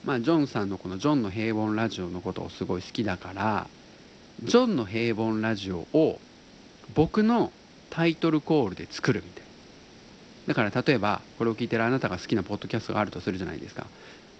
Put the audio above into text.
まあジョンさんのこのジョンの平凡ラジオのことをすごい好きだからジョンの平凡ラジオを僕のタイトルコールで作るみたいな。だから例えばこれを聞いてるあなたが好きなポッドキャストがあるとするじゃないですか